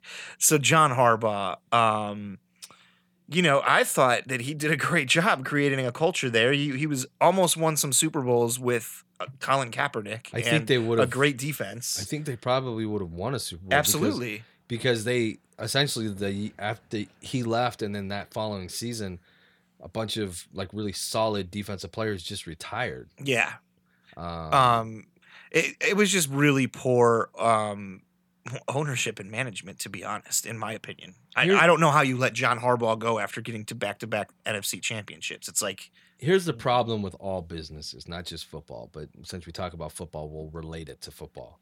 So John Harbaugh um you know, I thought that he did a great job creating a culture there. He, he was almost won some Super Bowls with Colin Kaepernick. I and think they would a great defense. I think they probably would have won a Super Bowl. Absolutely, because, because they essentially the after he left, and then that following season, a bunch of like really solid defensive players just retired. Yeah, um, um it it was just really poor. Um, ownership and management to be honest in my opinion Here, I, I don't know how you let john harbaugh go after getting to back-to-back nfc championships it's like here's the problem with all businesses not just football but since we talk about football we'll relate it to football